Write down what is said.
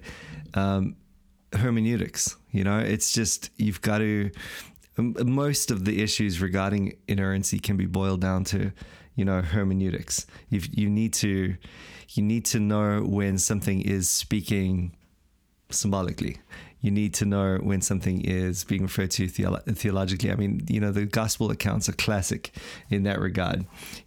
um, hermeneutics. You know, it's just you've got to. M- most of the issues regarding inerrancy can be boiled down to. You know hermeneutics. You you need to, you need to know when something is speaking symbolically. You need to know when something is being referred to theologically. I mean, you know, the gospel accounts are classic in that regard.